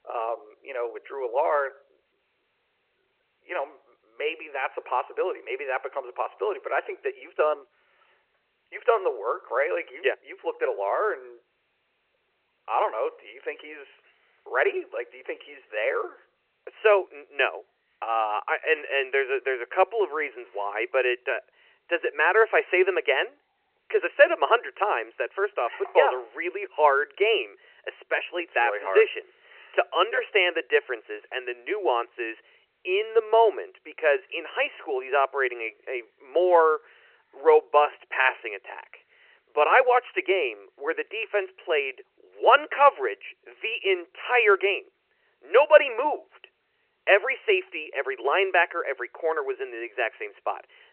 you know with Drew Alar you know maybe that's a possibility. Maybe that becomes a possibility, but I think that you've done you've done the work, right? Like you yeah. you've looked at Alar and I don't know, do you think he's ready? Like do you think he's there? So, no. Uh I, and and there's a there's a couple of reasons why, but it uh, does it matter if I say them again? Because I've said him a hundred times that first off, football's yeah. a really hard game, especially it's that really position. Hard. To understand yep. the differences and the nuances in the moment, because in high school he's operating a, a more robust passing attack. But I watched a game where the defense played one coverage the entire game. Nobody moved every safety, every linebacker, every corner was in the exact same spot.